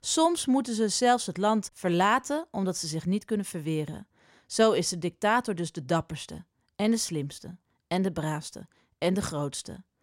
Soms moeten ze zelfs het land verlaten omdat ze zich niet kunnen verweren. Zo is de dictator dus de dapperste en de slimste en de braafste en de grootste.